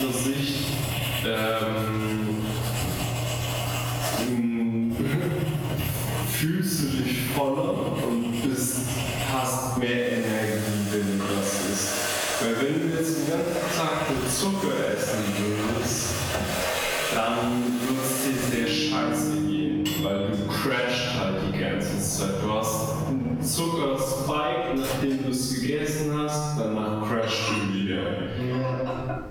Sicht ähm, m- fühlst du dich voller und bist, hast mehr Energie, wenn du das isst. Weil, wenn du jetzt den ganzen Tag nur Zucker essen würdest, dann wird es dir sehr scheiße gehen, weil du crasht halt die ganze Zeit. Du hast einen Zuckerspike, nachdem du es gegessen hast, danach crasht du wieder. Ja